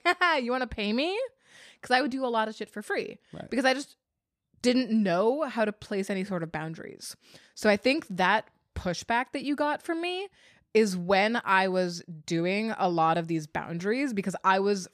Haha, you want to pay me because i would do a lot of shit for free right. because i just didn't know how to place any sort of boundaries so i think that pushback that you got from me is when I was doing a lot of these boundaries because I was